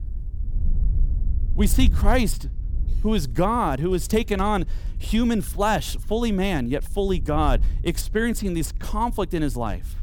We see Christ, who is God, who has taken on human flesh, fully man, yet fully God, experiencing this conflict in his life,